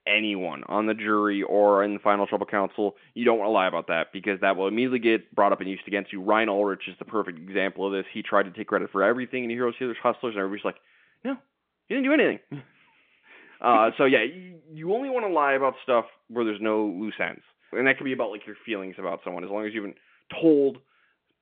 anyone on the jury or in the final trouble counsel, you don't want to lie about that because that will immediately get brought up and used against you. Ryan Ulrich is the perfect example of this. He tried to take credit for everything in Heroes, Healers, Hustlers, and everybody's like, no, you didn't do anything. Uh, so, yeah, you, you only want to lie about stuff where there's no loose ends. And that could be about like your feelings about someone. As long as you haven't told